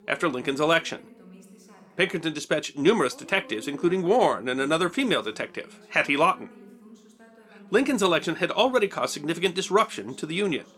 after Lincoln's election. Pinkerton dispatched numerous detectives, including Warren and another female detective, Hattie Lawton. Lincoln's election had already caused significant disruption to the Union.